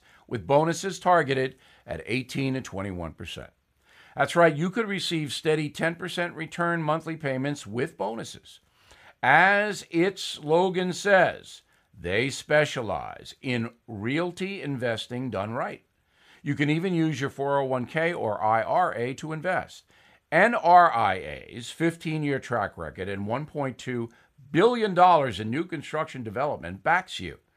with bonuses targeted at 18 to 21%. That's right, you could receive steady 10% return monthly payments with bonuses. As its slogan says, they specialize in realty investing done right. You can even use your 401k or IRA to invest. NRIA's 15 year track record and $1.2 billion in new construction development backs you.